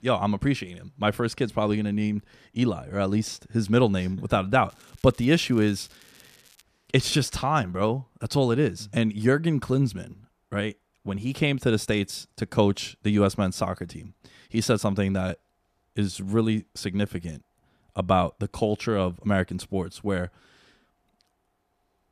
Yo, I'm appreciating him. My first kid's probably going to name Eli, or at least his middle name, without a doubt. But the issue is, it's just time, bro. That's all it is. Mm-hmm. And Jurgen Klinsman, right? When he came to the States to coach the U.S. men's soccer team, he said something that is really significant about the culture of American sports, where